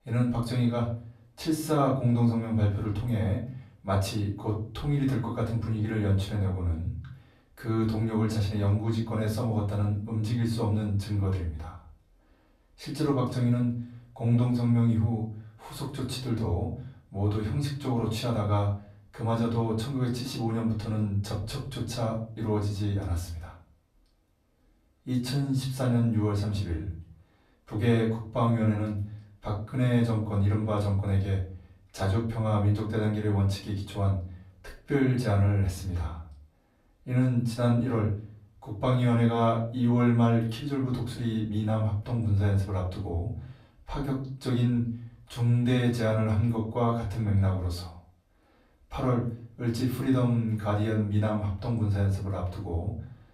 이는 박정희가 7.4 공동성명 발표를 통해 마치 곧 통일이 될것 같은 분위기를 연출해내고는 그 동력을 자신의 영구 집권에 써먹었다는 움직일 수 없는 증거들입니다. 실제로 박정희는 공동성명 이후 후속 조치들도 모두 형식적으로 취하다가 그마저도 1975년부터는 접촉조차 이루어지지 않았습니다. 2024년 6월 30일 북의 국방위원회는 박근혜 정권 이른바 정권에게 자주 평화 민족 대단결의 원칙에 기초한 특별 제안을 했습니다. 이는 지난 1월 국방위원회가 2월 말키리졸브 독수리 미남 합동 군사 연습을 앞두고 파격적인 중대 제안을 한 것과 같은 맥락으로서 8월 을지 프리덤 가디언 미남 합동 군사 연습을 앞두고